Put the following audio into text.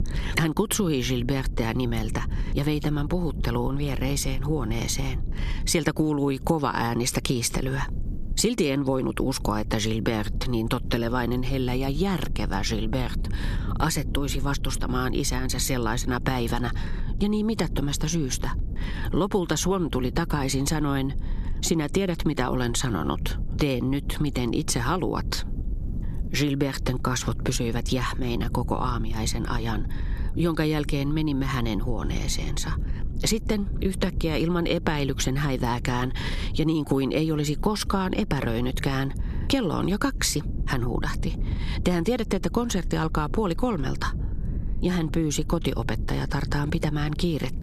Hän kutsui Gilbert'tä nimeltä ja vei tämän puhutteluun viereiseen huoneeseen. Sieltä kuului kova äänistä kiistelyä. Silti en voinut uskoa, että Gilbert, niin tottelevainen hellä ja järkevä Gilbert, asettuisi vastustamaan isäänsä sellaisena päivänä ja niin mitättömästä syystä. Lopulta Suon tuli takaisin sanoen, sinä tiedät, mitä olen sanonut. Tee nyt, miten itse haluat. Gilberten kasvot pysyivät jähmeinä koko aamiaisen ajan, jonka jälkeen menimme hänen huoneeseensa. Sitten yhtäkkiä ilman epäilyksen häivääkään, ja niin kuin ei olisi koskaan epäröinytkään. Kello on jo kaksi, hän huudahti. Tehän tiedätte, että konsertti alkaa puoli kolmelta. Ja hän pyysi kotiopettaja Tartaan pitämään